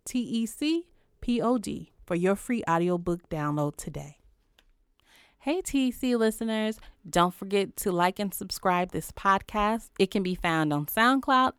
TECPOD for your free audiobook download today. Hey TEC listeners. Don't forget to like and subscribe this podcast. It can be found on SoundCloud,